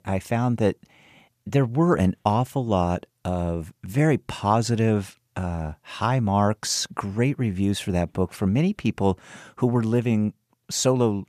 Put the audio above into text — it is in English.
I, I found that there were an awful lot of very positive. Uh, high marks, great reviews for that book for many people who were living solo